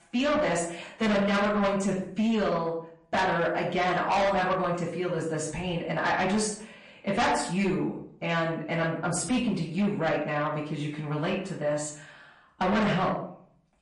feel this then i'm never going to feel better again all i'm ever going to feel is this pain and i, I just if that's you and and I'm, I'm speaking to you right now because you can relate to this i want to help